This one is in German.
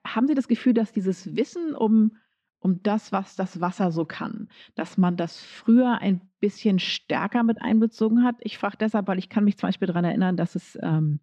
Haben Sie das Gefühl, dass dieses Wissen um, um das, was das Wasser so kann, dass man das früher ein bisschen stärker mit einbezogen hat? Ich frage deshalb, weil ich kann mich zum Beispiel daran erinnern, dass es ähm,